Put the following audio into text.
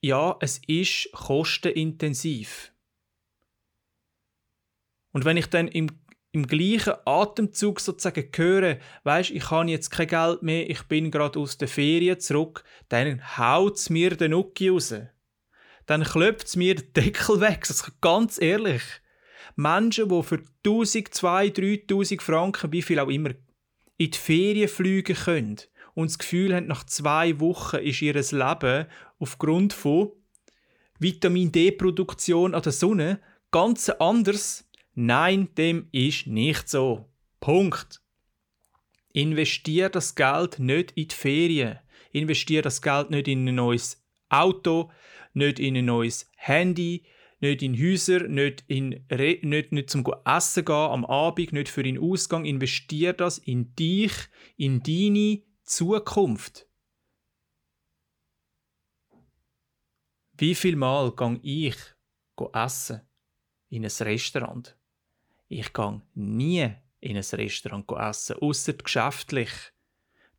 ja, es ist kostenintensiv. Und wenn ich dann im, im gleichen Atemzug sozusagen höre, weisst du, ich habe jetzt kein Geld mehr, ich bin gerade aus der Ferien zurück, dann haut es mir den Huckel Dann klöpft's es mir den Deckel weg. Das ganz ehrlich. Menschen, die für 1'000, 2'000, 3'000 Franken, wie viel auch immer, in die Ferien fliegen können, und das Gefühl nach zwei Wochen ist ihr Leben aufgrund von Vitamin-D-Produktion an der Sonne ganz anders. Nein, dem ist nicht so. Punkt. Investier das Geld nicht in die Ferien. Investier das Geld nicht in ein neues Auto. Nicht in ein neues Handy. Nicht in Häuser. Nicht, in Re- nicht, nicht zum Essen gehen am Abend. Nicht für den Ausgang. Investiere das in dich. In deine... Zukunft. Wie viel Mal gehe ich essen in ein Restaurant Ich kann nie in ein Restaurant essen, außer geschäftlich,